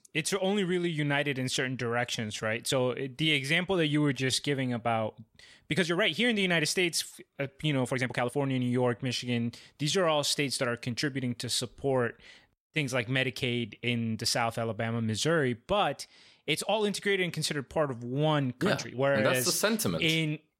it's only really united in certain directions right so the example that you were just giving about because you're right here in the united states you know for example california new york michigan these are all states that are contributing to support things like medicaid in the south alabama missouri but it's all integrated and considered part of one country yeah, where that's the sentiment in,